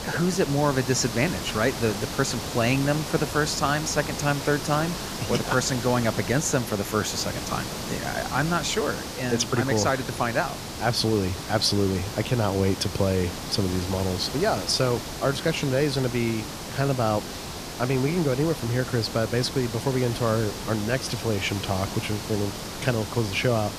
Who's it more of a disadvantage, right? The the person playing them for the first time, second time, third time, or yeah. the person going up against them for the first, or second time? Yeah. I, I'm not sure, and it's I'm cool. excited to find out. Absolutely, absolutely, I cannot wait to play some of these models. But yeah, so our discussion today is going to be kind of about. I mean, we can go anywhere from here, Chris. But basically, before we get into our our next deflation talk, which is, we're going to. Kind of close the show out.